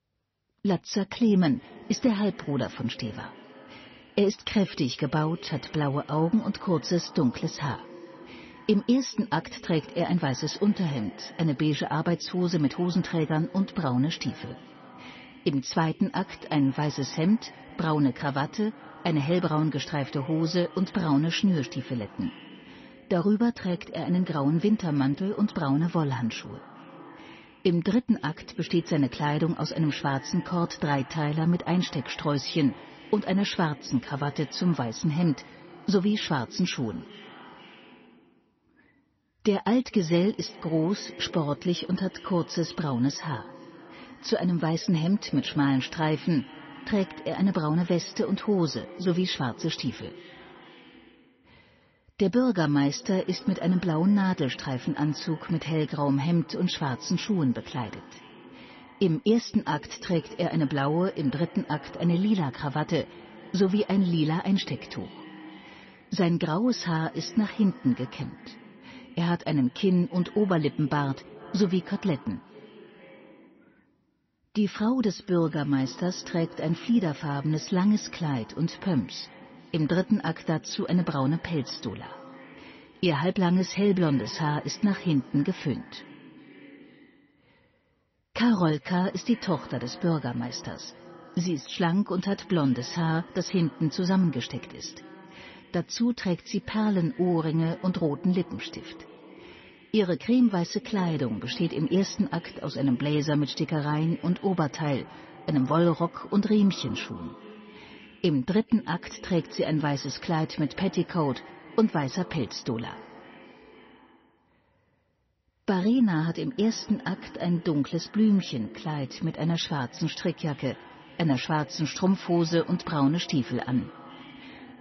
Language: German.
Latzer Klemen ist der Halbbruder von Steva. Er ist kräftig gebaut, hat blaue Augen und kurzes, dunkles Haar. Im ersten Akt trägt er ein weißes Unterhemd, eine beige Arbeitshose mit Hosenträgern und braune Stiefel. Im zweiten Akt ein weißes Hemd, braune Krawatte, eine hellbraun gestreifte Hose und braune Schnürstiefeletten. Darüber trägt er einen grauen Wintermantel und braune Wollhandschuhe. Im dritten Akt besteht seine Kleidung aus einem schwarzen Kord-Dreiteiler mit Einstecksträußchen und einer schwarzen Krawatte zum weißen Hemd sowie schwarzen Schuhen. Der Altgesell ist groß, sportlich und hat kurzes braunes Haar. Zu einem weißen Hemd mit schmalen Streifen trägt er eine braune Weste und Hose sowie schwarze Stiefel. Der Bürgermeister ist mit einem blauen Nadelstreifenanzug mit hellgrauem Hemd und schwarzen Schuhen bekleidet. Im ersten Akt trägt er eine blaue, im dritten Akt eine lila Krawatte sowie ein lila Einstecktuch. Sein graues Haar ist nach hinten gekämmt. Er hat einen Kinn- und Oberlippenbart sowie Koteletten. Die Frau des Bürgermeisters trägt ein fliederfarbenes, langes Kleid und Pöms, im dritten Akt dazu eine braune Pelzdola. Ihr halblanges, hellblondes Haar ist nach hinten geföhnt. Karolka ist die Tochter des Bürgermeisters. Sie ist schlank und hat blondes Haar, das hinten zusammengesteckt ist. Dazu trägt sie Perlenohrringe und roten Lippenstift. Ihre cremeweiße Kleidung besteht im ersten Akt aus einem Bläser mit Stickereien und Oberteil, einem Wollrock und Riemchenschuhen. Im dritten Akt trägt sie ein weißes Kleid mit Petticoat und weißer Pelzdola. Barina hat im ersten Akt ein dunkles Blümchenkleid mit einer schwarzen Strickjacke, einer schwarzen Strumpfhose und braune Stiefel an.